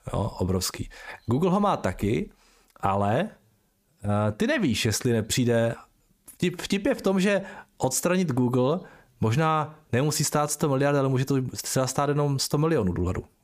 obrovský. Google ho má taky, ale ty nevíš, jestli nepřijde. Vtip tip je v tom, že odstranit Google možná nemusí stát 100 miliard, ale může to třeba stát jenom 100 milionů dolarů.